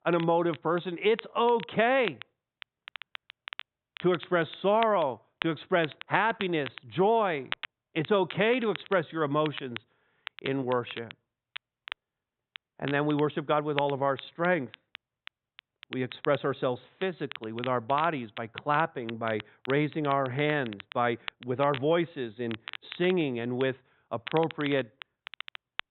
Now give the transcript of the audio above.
an emotive person, it's okay to express sorrow, to express happiness, joy. It's okay to express your emotions in worship. And then we worship God with all of our strength. We express ourselves physically with our bodies by clapping, by raising our hands, by with our voices in singing and with appropriate